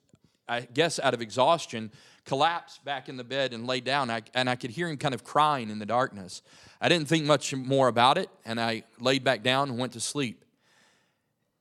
I guess out of exhaustion, collapsed back in the bed and lay down I, and i could hear him kind of crying in the darkness i didn't think much more about it and i laid back down and went to sleep